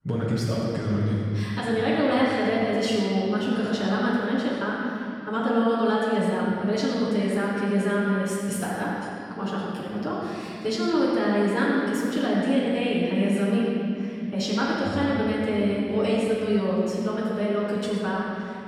בוא נקים סטארט-אפ כי זה מגניב. אז אני רגע אולי אחדד איזשהו משהו ככה שאלה מהדברים שלך אמרת לא נולדתי יזם אבל יש לנו את היזם כיזם בסטארט-אפ. כמו שאנחנו מכירים אותו, ויש לנו את היזם כסוג של ה-DNA היזמי, של מה בתוכנו באמת רואה הזדמנויות, לא מקבל לא כתשובה,